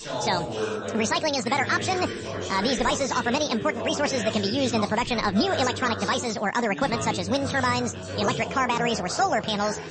So, recycling is the better option. Uh, these devices offer many important resources that can be used in the production of new electronic devices or other equipment, such as wind turbines, electric car batteries, or solar panels,